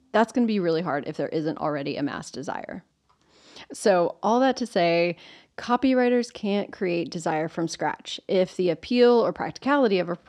that's going to be really hard if there isn't already a mass desire so all that to say copywriters can't create desire from scratch if the appeal or practicality of a